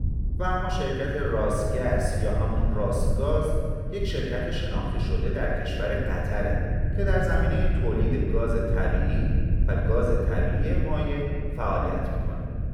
و اما شرکت راسگس یا همون گاز یک شرکت شناخته شده در کشور قطره که در زمینه تولید گاز طبیعی و گاز طبیعی مایع فعالیت میکنه